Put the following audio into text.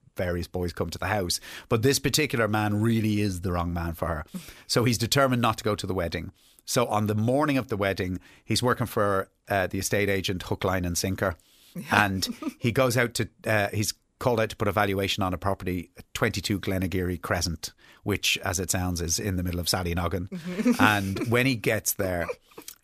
various boys come to the house. But this particular man really is the wrong man for her. So he's determined not to go to the wedding. So on the morning of the wedding, he's working for uh, the estate agent, Hookline and Sinker. Yeah. And he goes out to, uh, he's called out to put a valuation on a property, 22 Glenagiri Crescent, which, as it sounds, is in the middle of Sally Noggin. Mm-hmm. And when he gets there,